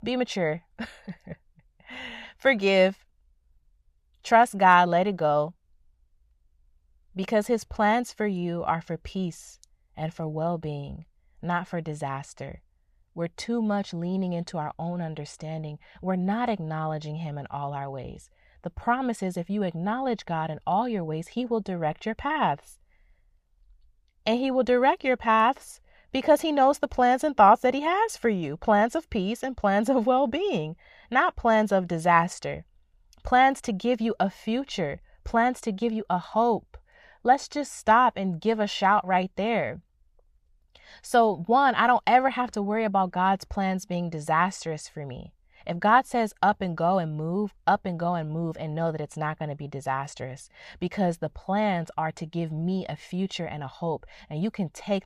be mature, forgive, trust God, let it go, because His plans for you are for peace and for well-being, not for disaster. We're too much leaning into our own understanding. We're not acknowledging Him in all our ways. The promise is if you acknowledge God in all your ways, He will direct your paths. And He will direct your paths because He knows the plans and thoughts that He has for you plans of peace and plans of well being, not plans of disaster, plans to give you a future, plans to give you a hope. Let's just stop and give a shout right there. So one, I don't ever have to worry about God's plans being disastrous for me. If God says up and go and move, up and go and move, and know that it's not going to be disastrous because the plans are to give me a future and a hope. And you can